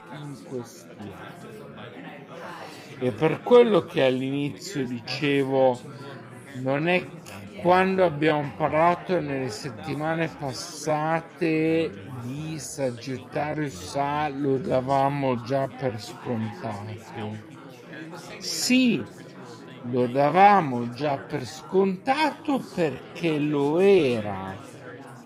in questi anni. E per quello che all'inizio dicevo, non è che quando abbiamo parlato nelle settimane passate di Sagittarius A lo davamo già per scontato. Sì, lo davamo già per scontato perché lo era,